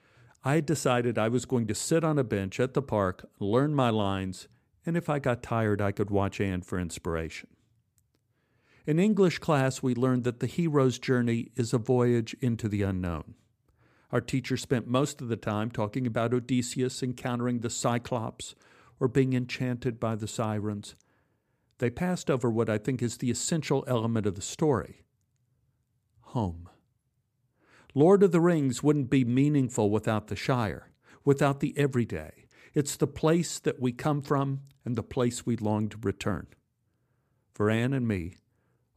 I had decided I was going to sit on a bench at the park, learn my lines, and if I got tired I could watch Anne for inspiration. In English class we learned that the hero's journey is a voyage into the unknown. Our teacher spent most of the time talking about Odysseus encountering the Cyclops or being enchanted by the sirens. They passed over what I think is the essential element of the story home lord of the rings wouldn't be meaningful without the shire without the every day it's the place that we come from and the place we long to return for anne and me.